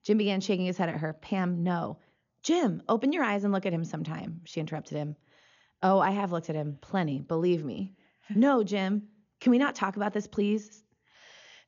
Jim began shaking his head at her. Pam, no. Jim, open your eyes and look at him sometime, she interrupted him. Oh, I have looked at him plenty, believe me. No, Jim. Can we not talk about this, please?